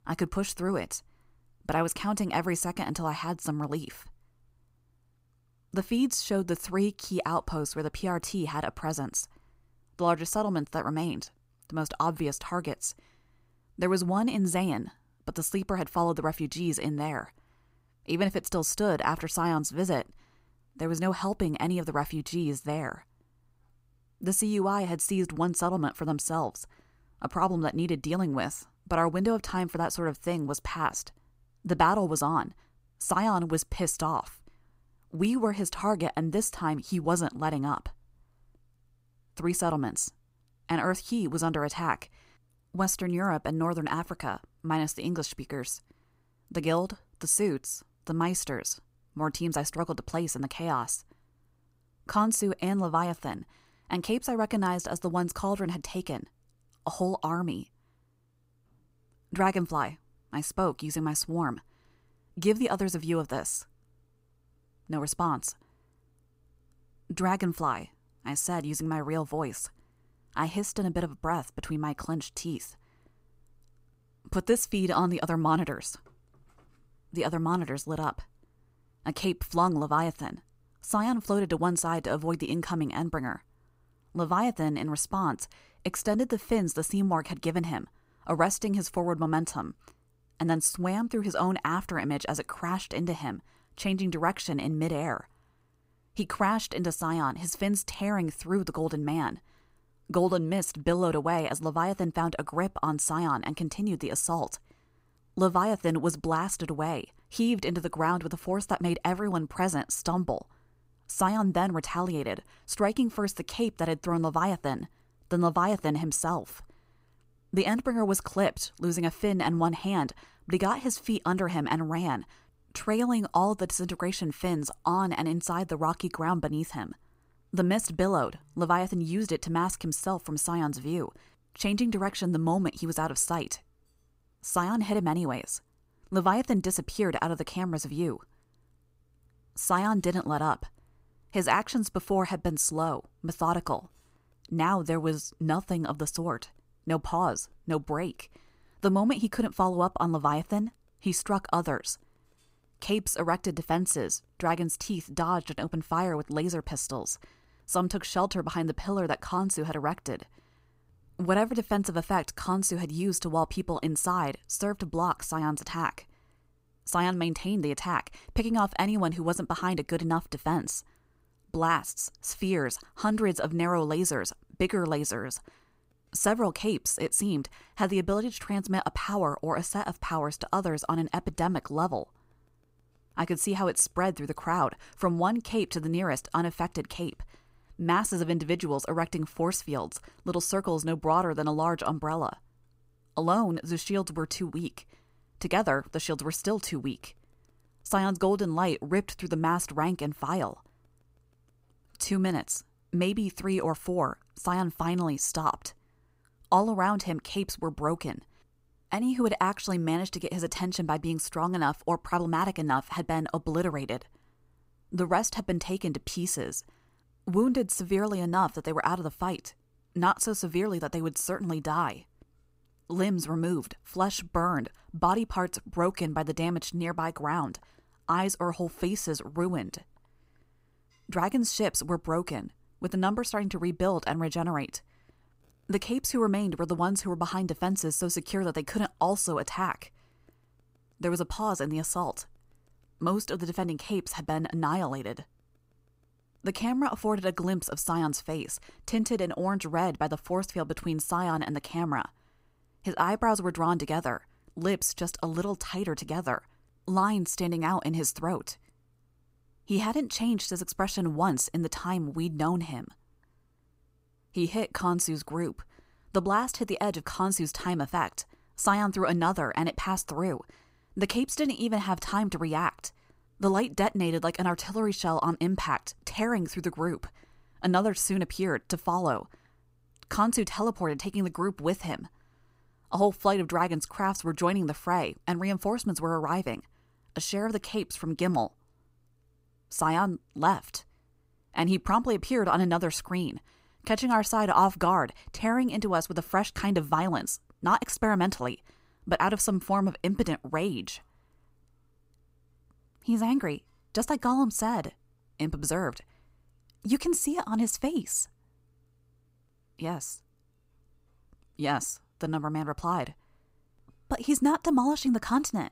I could push through it, but I was counting every second until I had some relief. The feeds showed the three key outposts where the PRT had a presence, the largest settlements that remained, the most obvious targets. There was one in Zayan, but the sleeper had followed the refugees in there. Even if it still stood after Scion's visit, there was no helping any of the refugees there. the cui had seized one settlement for themselves. a problem that needed dealing with. but our window of time for that sort of thing was past. the battle was on. scion was pissed off. we were his target, and this time he wasn't letting up. three settlements. and earth, he was under attack. western europe and northern africa, minus the english speakers. the guild. the suits. the meisters more teams i struggled to place in the chaos. konsu and leviathan, and capes i recognized as the ones cauldron had taken. a whole army. "dragonfly, i spoke using my swarm. give the others a view of this." no response. "dragonfly," i said, using my real voice, i hissed in a bit of a breath between my clenched teeth, "put this feed on the other monitors." the other monitors lit up. A cape flung Leviathan. Sion floated to one side to avoid the incoming endbringer. Leviathan, in response, extended the fins the Seamark had given him, arresting his forward momentum, and then swam through his own afterimage as it crashed into him, changing direction in midair. He crashed into Sion, his fins tearing through the Golden Man. Golden Mist billowed away as Leviathan found a grip on Sion and continued the assault. Leviathan was blasted away, heaved into the ground with a force that made everyone present stumble. Sion then retaliated, striking first the cape that had thrown Leviathan, then Leviathan himself. The endbringer was clipped, losing a fin and one hand, but he got his feet under him and ran, trailing all the disintegration fins on and inside the rocky ground beneath him. The mist billowed, Leviathan used it to mask himself from Sion's view, changing direction the moment he was out of sight. Sion hit him anyways. Leviathan disappeared out of the camera's view. Sion didn't let up. His actions before had been slow, methodical. Now there was nothing of the sort. No pause, no break. The moment he couldn't follow up on Leviathan, he struck others. Capes erected defenses, dragon's teeth dodged and opened fire with laser pistols. Some took shelter behind the pillar that Kansu had erected. Whatever defensive effect Kansu had used to wall people inside served to block Scion's attack. Scion maintained the attack, picking off anyone who wasn't behind a good enough defense. Blasts, spheres, hundreds of narrow lasers, bigger lasers. Several capes, it seemed, had the ability to transmit a power or a set of powers to others on an epidemic level. I could see how it spread through the crowd, from one cape to the nearest unaffected cape masses of individuals erecting force fields little circles no broader than a large umbrella alone the shields were too weak together the shields were still too weak scion's golden light ripped through the massed rank and file. two minutes maybe three or four scion finally stopped all around him capes were broken any who had actually managed to get his attention by being strong enough or problematic enough had been obliterated the rest had been taken to pieces. Wounded severely enough that they were out of the fight, not so severely that they would certainly die. Limbs removed, flesh burned, body parts broken by the damaged nearby ground, eyes or whole faces ruined. Dragon's ships were broken, with the number starting to rebuild and regenerate. The capes who remained were the ones who were behind defenses so secure that they couldn't also attack. There was a pause in the assault. Most of the defending capes had been annihilated. The camera afforded a glimpse of Sion's face, tinted an orange red by the force field between Sion and the camera. His eyebrows were drawn together, lips just a little tighter together, lines standing out in his throat. He hadn't changed his expression once in the time we'd known him. He hit Kansu's group. The blast hit the edge of Kansu's time effect. Sion threw another, and it passed through. The capes didn't even have time to react. The light detonated like an artillery shell on impact, tearing through the group. Another soon appeared to follow. Kansu teleported, taking the group with him. A whole flight of dragon's crafts were joining the fray, and reinforcements were arriving. A share of the capes from Gimmel. Sion left, and he promptly appeared on another screen, catching our side off guard, tearing into us with a fresh kind of violence—not experimentally, but out of some form of impotent rage. He's angry, just like Gollum said, Imp observed. You can see it on his face. Yes. Yes, the number man replied. But he's not demolishing the